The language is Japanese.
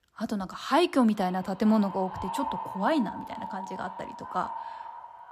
あとなんか廃墟みたいな建物が多くてちょっと怖いなみたいな感じがあったりとか